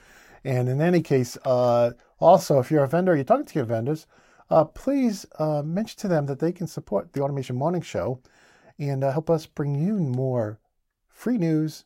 And in any case, uh, also, if you're a vendor, or you're talking to your vendors, uh, please uh, mention to them that they can support the Automation Morning Show and uh, help us bring you more free news